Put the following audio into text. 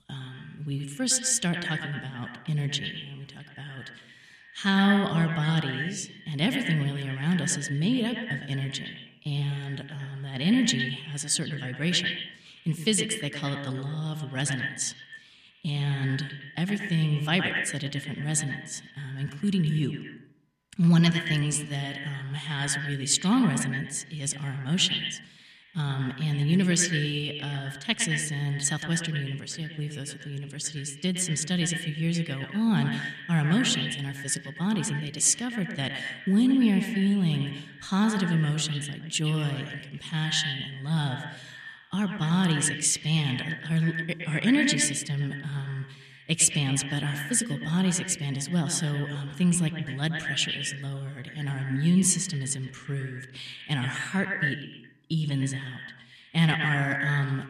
um, we first start talking about energy and we talk about how our bodies and everything really around us is made up of energy. And um, that energy has a certain vibration. In physics, they call it the law of resonance. And everything vibrates at a different resonance, um, including you. One of the things that um, has really strong resonance is our emotions. Um, and the University of Texas and Southwestern University, I believe those are the universities, did some studies a few years ago on our emotions and our physical bodies. And they discovered that when we are feeling positive emotions like joy and compassion and love, our bodies expand. Our, our energy system um, expands, but our physical bodies expand as well. So um, things like blood pressure is lowered, and our immune system is improved, and our heartbeat. Evens out, and our um,